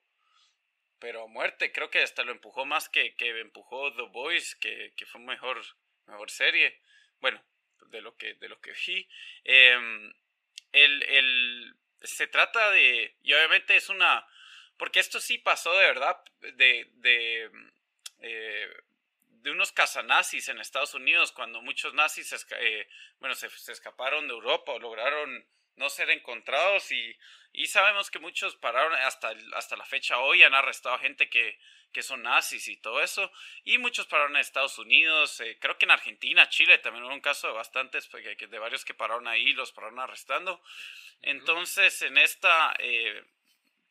Pero a muerte. Creo que hasta lo empujó más que, que empujó The Boys, que, que, fue mejor, mejor serie. Bueno, de lo que, de lo que vi. Eh, el, el. Se trata de. Y obviamente es una. Porque esto sí pasó de verdad de de, de de unos cazanazis en Estados Unidos cuando muchos nazis eh, bueno, se, se escaparon de Europa o lograron no ser encontrados y, y sabemos que muchos pararon hasta, hasta la fecha hoy han arrestado gente que, que son nazis y todo eso. Y muchos pararon en Estados Unidos, eh, creo que en Argentina, Chile también hubo un caso de bastantes, de, de varios que pararon ahí y los pararon arrestando. Uh-huh. Entonces en esta... Eh,